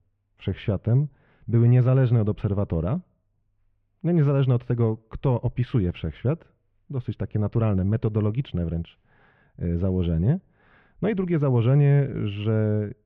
wszechświatem były niezależne od obserwatora, no niezależne od tego, kto opisuje wszechświat, dosyć takie naturalne, metodologiczne wręcz założenie. No i drugie założenie, że